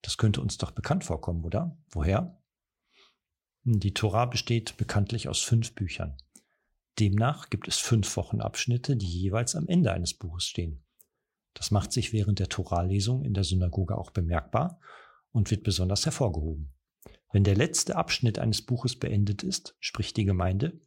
das könnte uns doch bekannt vorkommen, oder? Woher? Die Tora besteht bekanntlich aus fünf Büchern. Demnach gibt es fünf Wochenabschnitte, die jeweils am Ende eines Buches stehen. Das macht sich während der Torallesung in der Synagoge auch bemerkbar und wird besonders hervorgehoben. Wenn der letzte Abschnitt eines Buches beendet ist, spricht die Gemeinde,